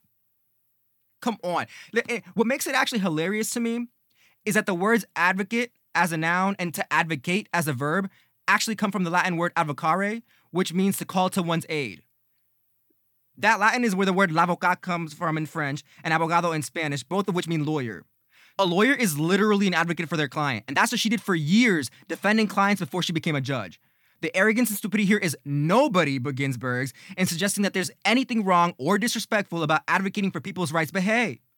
Come on! What makes it actually hilarious to me is that the words advocate as a noun and to advocate as a verb. Actually, come from the Latin word advocare, which means to call to one's aid. That Latin is where the word lavocat comes from in French and abogado in Spanish, both of which mean lawyer. A lawyer is literally an advocate for their client, and that's what she did for years defending clients before she became a judge. The arrogance and stupidity here is nobody, but Ginsburgs, in suggesting that there's anything wrong or disrespectful about advocating for people's rights. But hey,